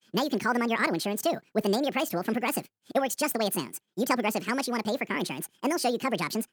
Now you can call them on your auto insurance too with the Name Your Price tool from Progressive. It works just the way it sounds. You tell Progressive how much you want to pay for car insurance, and they'll show you coverage options